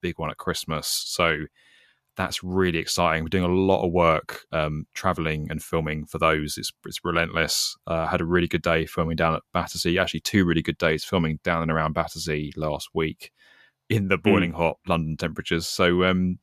Big one at Christmas. So. That's really exciting. We're doing a lot of work um, traveling and filming for those. It's it's relentless. I uh, had a really good day filming down at Battersea, actually, two really good days filming down and around Battersea last week in the boiling mm. hot London temperatures. So, um,